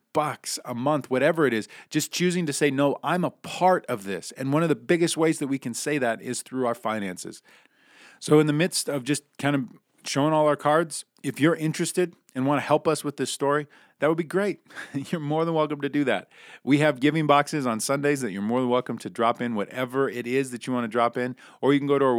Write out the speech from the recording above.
bucks a month, whatever it is, just choosing to say, No, I'm a part of this. And one of the biggest ways that we can say that is through our finances. So, in the midst of just kind of Showing all our cards. If you're interested and want to help us with this story, that would be great. You're more than welcome to do that. We have giving boxes on Sundays that you're more than welcome to drop in, whatever it is that you want to drop in. Or you can go to our